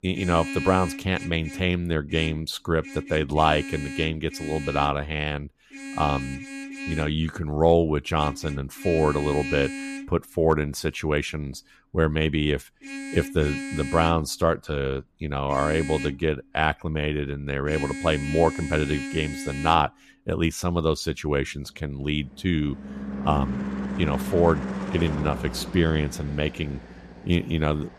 you know, if the Browns can't maintain their game script that they'd like and the game gets a little bit out of hand, um, you know, you can roll with Johnson and Ford a little bit, put Ford in situations where maybe if if the, the browns start to you know are able to get acclimated and they're able to play more competitive games than not at least some of those situations can lead to um you know ford getting enough experience and making you, you know